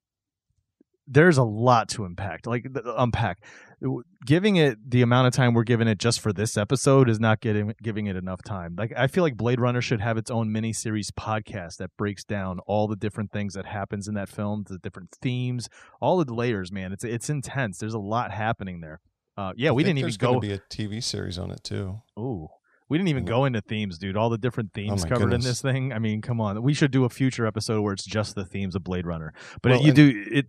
there's a lot to unpack. Like unpack, giving it the amount of time we're giving it just for this episode is not getting, giving it enough time. Like I feel like Blade Runner should have its own mini series podcast that breaks down all the different things that happens in that film, the different themes, all of the layers. Man, it's it's intense. There's a lot happening there. Uh, yeah, I we think didn't even go. There's gonna be a TV series on it too. Ooh. We didn't even go into themes, dude. All the different themes oh covered goodness. in this thing. I mean, come on. We should do a future episode where it's just the themes of Blade Runner. But well, you do, it,